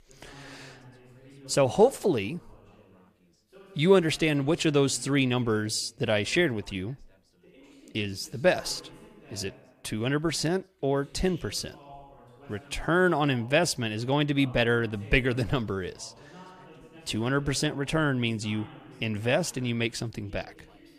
So hopefully, you understand which of those three numbers that I shared with you is the best. Is it 200% or 10%? Return on investment is going to be better the bigger the number is. 200% return means you invest and you make something back.